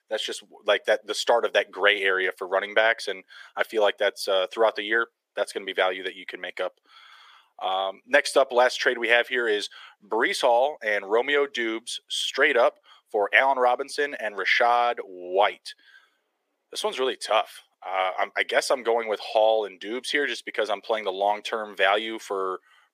That's just like that the start of that gray area for running backs, and I feel like that's uh, throughout the year. That's going to be value that you can make up. Um, next up, last trade we have here is Brees Hall and Romeo Dubes straight up for Allen Robinson and Rashad White. This one's really tough. Uh, I'm, I guess I'm going with Hall and Dubes here just because I'm playing the long term value for